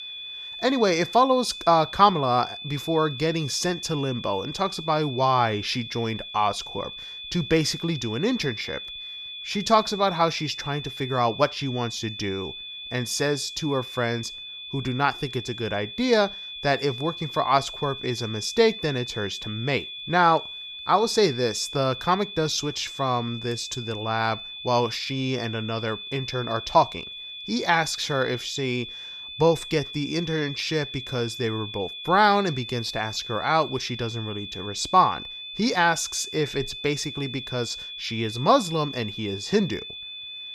Anyway, it follows uh, Kamala before getting sent to limbo and talks about why she joined Oscorp to basically do an internship. She talks about how she's trying to figure out what she wants to do and says to her friends who do not think it's a good idea that if working for Oscorp is a mistake then it's hers to make. Now, I will say this, the comic does switch from this to the lab while she and another intern are talking. He asks her if she both get the internship because they were both brown and begins to ask her out which she doesn't really to respond. He asks if it's basically because she is Muslim and he is Hindu